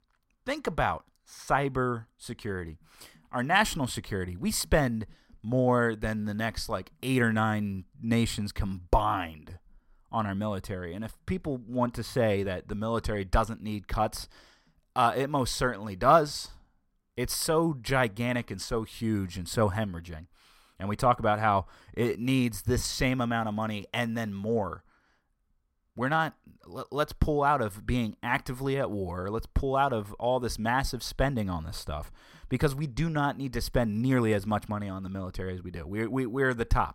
Think about cyber security. Our national security, we spend. More than the next like eight or nine nations combined on our military. And if people want to say that the military doesn't need cuts, uh, it most certainly does. It's so gigantic and so huge and so hemorrhaging. And we talk about how it needs this same amount of money and then more. We're not, let's pull out of being actively at war. Let's pull out of all this massive spending on this stuff because we do not need to spend nearly as much money on the military as we do. We're, we, we're the